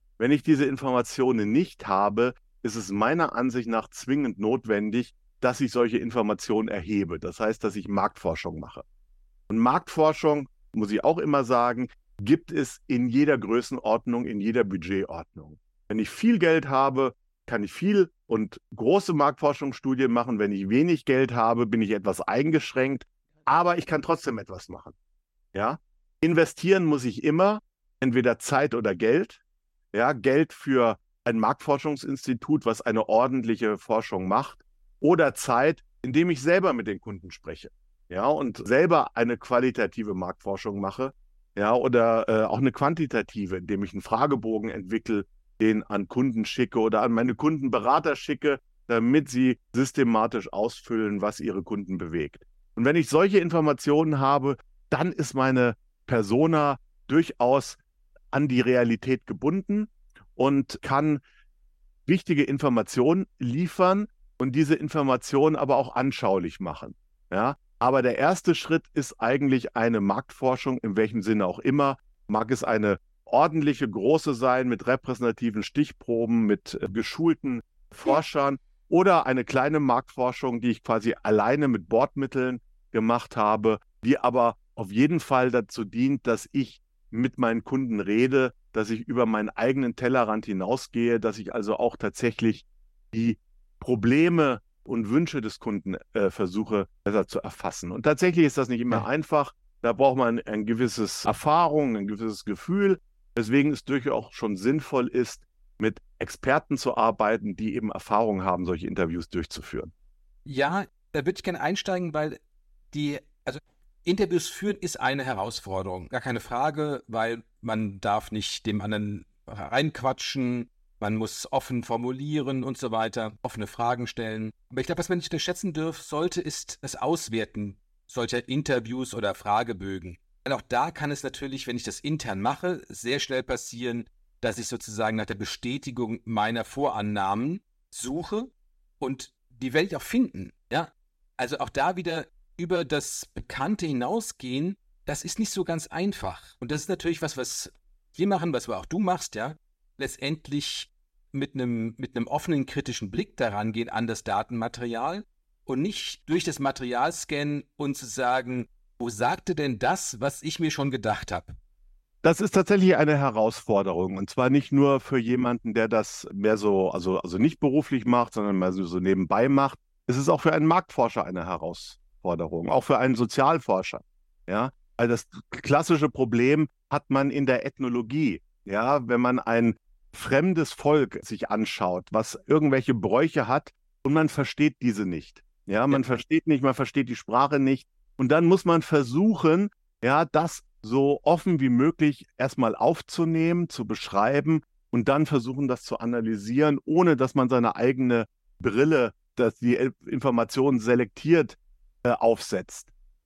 Wenn ich diese Informationen nicht habe, ist es meiner Ansicht nach zwingend notwendig, dass ich solche Informationen erhebe. Das heißt, dass ich Marktforschung mache. Und Marktforschung, muss ich auch immer sagen, gibt es in jeder Größenordnung, in jeder Budgetordnung. Wenn ich viel Geld habe, kann ich viel und große Marktforschungsstudien machen. Wenn ich wenig Geld habe, bin ich etwas eingeschränkt, aber ich kann trotzdem etwas machen. Ja, investieren muss ich immer entweder Zeit oder Geld ja Geld für ein Marktforschungsinstitut, was eine ordentliche Forschung macht, oder Zeit, indem ich selber mit den Kunden spreche, ja und selber eine qualitative Marktforschung mache, ja oder äh, auch eine quantitative, indem ich einen Fragebogen entwickle, den an Kunden schicke oder an meine Kundenberater schicke, damit sie systematisch ausfüllen, was ihre Kunden bewegt. Und wenn ich solche Informationen habe, dann ist meine Persona durchaus an die Realität gebunden und kann wichtige Informationen liefern und diese Informationen aber auch anschaulich machen, ja? Aber der erste Schritt ist eigentlich eine Marktforschung, in welchem Sinne auch immer, mag es eine ordentliche große sein mit repräsentativen Stichproben mit geschulten Forschern oder eine kleine Marktforschung, die ich quasi alleine mit Bordmitteln gemacht habe, die aber auf jeden Fall dazu dient, dass ich mit meinen kunden rede dass ich über meinen eigenen tellerrand hinausgehe dass ich also auch tatsächlich die probleme und wünsche des kunden äh, versuche besser zu erfassen und tatsächlich ist das nicht immer ja. einfach da braucht man ein, ein gewisses erfahrung ein gewisses gefühl deswegen ist es auch schon sinnvoll ist mit experten zu arbeiten die eben erfahrung haben solche interviews durchzuführen ja da würde ich gerne einsteigen weil die also... Interviews führen ist eine Herausforderung. Gar keine Frage, weil man darf nicht dem anderen reinquatschen. Man muss offen formulieren und so weiter, offene Fragen stellen. Aber ich glaube, was man nicht unterschätzen dürfte, sollte ist das Auswerten solcher Interviews oder Fragebögen. Denn auch da kann es natürlich, wenn ich das intern mache, sehr schnell passieren, dass ich sozusagen nach der Bestätigung meiner Vorannahmen suche und die Welt auch finden. Also auch da wieder über das Bekannte hinausgehen, das ist nicht so ganz einfach. Und das ist natürlich was, was wir machen, was wir auch du machst, ja, letztendlich mit einem mit offenen kritischen Blick daran gehen an das Datenmaterial und nicht durch das Material scannen und zu sagen, wo sagte denn das, was ich mir schon gedacht habe. Das ist tatsächlich eine Herausforderung und zwar nicht nur für jemanden, der das mehr so also also nicht beruflich macht, sondern mehr so nebenbei macht. Es ist auch für einen Marktforscher eine Herausforderung auch für einen Sozialforscher ja also das klassische Problem hat man in der Ethnologie ja wenn man ein fremdes Volk sich anschaut, was irgendwelche Bräuche hat und man versteht diese nicht. ja man ja. versteht nicht, man versteht die Sprache nicht und dann muss man versuchen ja das so offen wie möglich erstmal aufzunehmen, zu beschreiben und dann versuchen das zu analysieren, ohne dass man seine eigene Brille, dass die Informationen selektiert, aufsetzt.